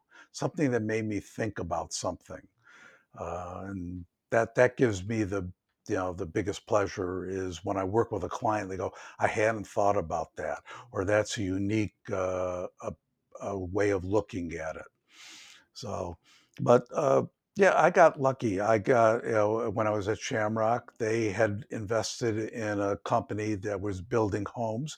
something that made me think about something uh and that, that gives me the you know the biggest pleasure is when I work with a client they go I hadn't thought about that or that's a unique uh, a, a way of looking at it so but uh, yeah I got lucky I got you know when I was at Shamrock they had invested in a company that was building homes